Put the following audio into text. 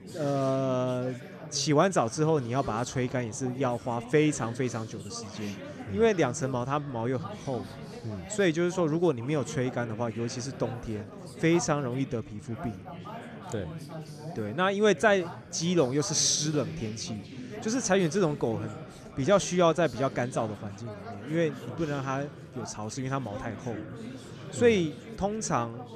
呃。洗完澡之后，你要把它吹干，也是要花非常非常久的时间，因为两层毛，它毛又很厚嘛。嗯，所以就是说，如果你没有吹干的话，尤其是冬天，非常容易得皮肤病。对，对。那因为在基隆又是湿冷天气，就是柴犬这种狗很比较需要在比较干燥的环境里面，因为你不能让它有潮湿，因为它毛太厚了。所以通常